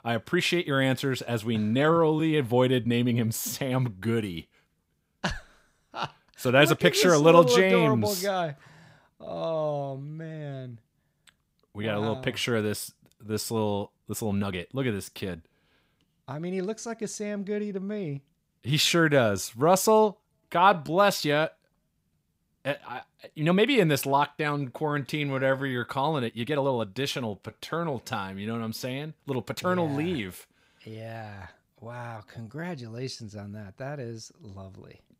i appreciate your answers as we narrowly avoided naming him sam goody so there's a picture of little, little james oh man we got wow. a little picture of this this little this little nugget look at this kid i mean he looks like a sam goody to me he sure does russell god bless you uh, you know, maybe in this lockdown, quarantine, whatever you're calling it, you get a little additional paternal time. You know what I'm saying? A little paternal yeah. leave. Yeah. Wow. Congratulations on that. That is lovely.